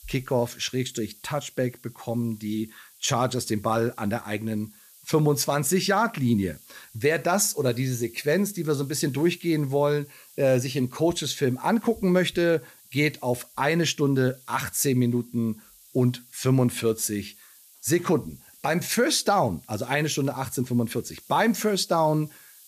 Kickoff-Schrägstrich-Touchback bekommen die Chargers den Ball an der eigenen. 25-Yard-Linie. Wer das oder diese Sequenz, die wir so ein bisschen durchgehen wollen, äh, sich im Coaches-Film angucken möchte, geht auf eine Stunde 18 Minuten und 45 Sekunden. Beim First Down, also eine Stunde 18, 45, beim First Down